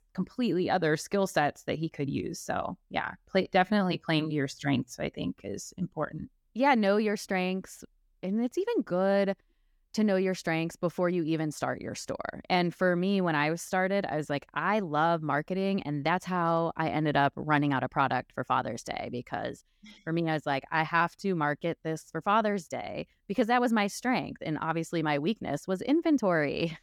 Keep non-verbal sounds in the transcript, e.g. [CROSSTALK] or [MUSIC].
completely other skill sets that he could use. So, yeah, play definitely claim your strengths, I think is important. Yeah, know your strengths and it's even good to know your strengths before you even start your store. And for me, when I was started, I was like, I love marketing. And that's how I ended up running out of product for Father's Day. Because for [LAUGHS] me, I was like, I have to market this for Father's Day because that was my strength. And obviously my weakness was inventory.